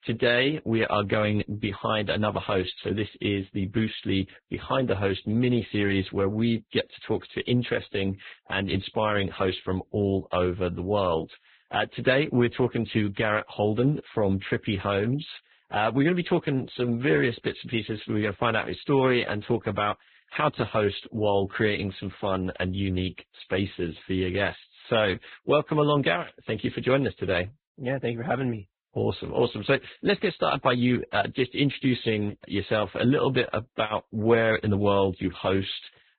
Today, we are going behind another host. So, this is the Boostly Behind the Host mini series where we get to talk to interesting and inspiring hosts from all over the world. Uh, today, we're talking to Garrett Holden from Trippy Homes. Uh, we're going to be talking some various bits and pieces. We're going to find out his story and talk about how to host while creating some fun and unique spaces for your guests. So, welcome along, Garrett. Thank you for joining us today. Yeah, thank you for having me. Awesome. Awesome. So, let's get started by you uh, just introducing yourself a little bit about where in the world you host